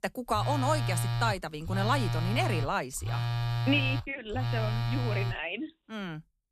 kuka on oikeasti taitavin, kun ne lajit on niin erilaisia. Niin kyllä, se on juuri näin. Mm.